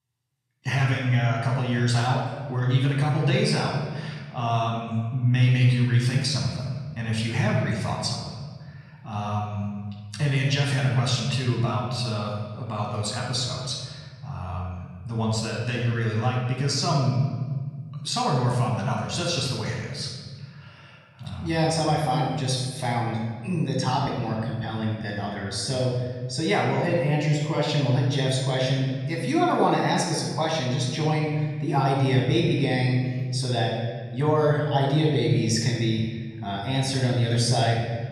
having a couple years out, or even a couple days out um, may make you rethink some of them. And if you have rethought some of them, um, and and Jeff had a question too about uh, about those episodes, um, the ones that that you really liked, because some some are more fun than others. That's just the way it is. Uh, yeah, and some I find just found the topic more compelling than others. So so yeah we'll hit andrew's question we'll hit jeff's question if you ever want to ask us a question just join the idea baby gang so that your idea babies can be uh, answered on the other side